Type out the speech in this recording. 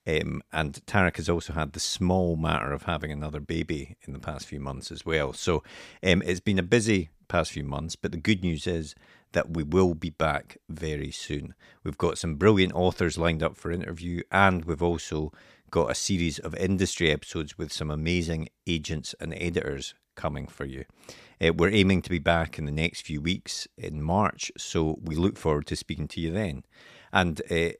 Um, and Tarek has also had the small matter of having another baby in the past few months as well. So, um, it's been a busy past few months, but the good news is. That we will be back very soon. We've got some brilliant authors lined up for interview, and we've also got a series of industry episodes with some amazing agents and editors coming for you. Uh, we're aiming to be back in the next few weeks in March, so we look forward to speaking to you then. And